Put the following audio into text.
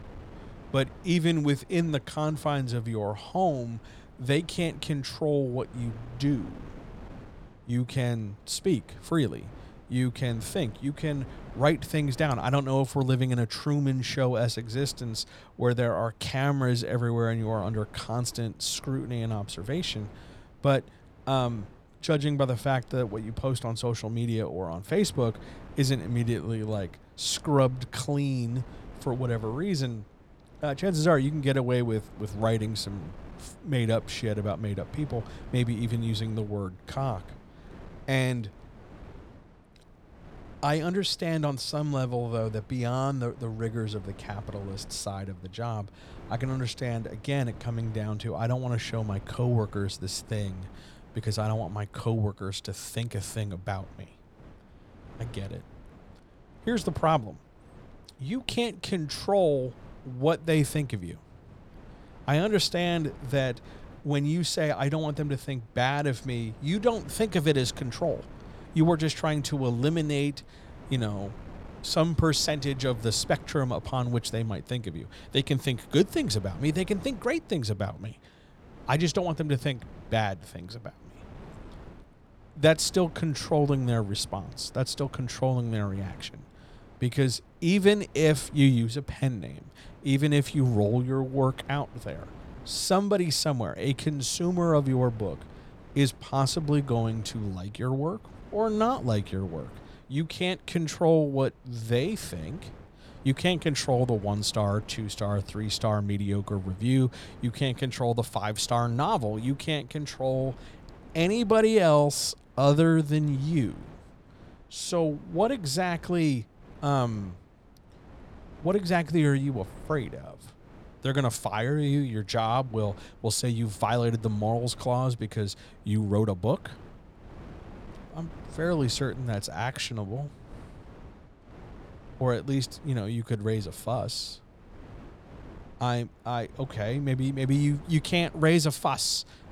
but even within the confines of your home they can't control what you do you can speak freely you can think you can write things down i don't know if we're living in a truman show s existence where there are cameras everywhere and you are under constant scrutiny and observation but um Judging by the fact that what you post on social media or on Facebook isn't immediately like scrubbed clean for whatever reason, uh, chances are you can get away with with writing some f- made up shit about made up people, maybe even using the word cock. And I understand on some level, though, that beyond the, the rigors of the capitalist side of the job, I can understand, again, it coming down to I don't want to show my coworkers this thing because i don't want my coworkers to think a thing about me i get it here's the problem you can't control what they think of you i understand that when you say i don't want them to think bad of me you don't think of it as control you were just trying to eliminate you know some percentage of the spectrum upon which they might think of you they can think good things about me they can think great things about me i just don't want them to think Bad things about me. That's still controlling their response. That's still controlling their reaction. Because even if you use a pen name, even if you roll your work out there, somebody somewhere, a consumer of your book, is possibly going to like your work or not like your work. You can't control what they think. You can't control the one star, two star, three star mediocre review. You can't control the five star novel. You can't control anybody else other than you. So, what exactly, um, what exactly are you afraid of? They're gonna fire you. Your job will will say you violated the morals clause because you wrote a book. I'm fairly certain that's actionable or at least you know you could raise a fuss i i okay maybe maybe you you can't raise a fuss